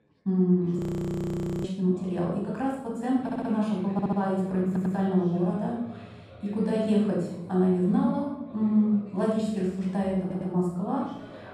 сохранить биологический материал. И как раз пациентка наша была из провинциального города, и куда ехать она не знала. Логически рассуждая, это Москва.